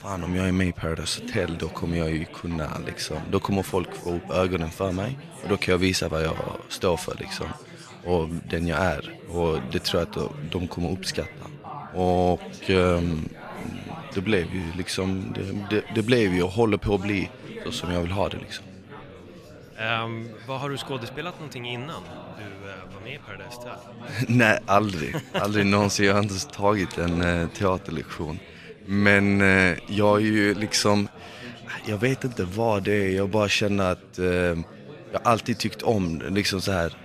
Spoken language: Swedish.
Fan om jag är med i Paradise Hotel då kommer jag ju kunna, liksom, då kommer folk få upp ögonen för mig och då kan jag visa vad jag står för liksom, Och den jag är. Och det tror jag att de kommer uppskatta. Och um, det blev ju liksom, det, det, det blev ju och håller på att bli så som jag vill ha det liksom. Um, vad har du skådespelat någonting innan du uh, var med på? Paradise Tell? Nej, aldrig, aldrig någonsin. Jag har inte tagit en uh, teaterlektion Men uh, jag är ju liksom, jag vet inte vad det är. Jag bara känner att uh, jag alltid tyckt om liksom så här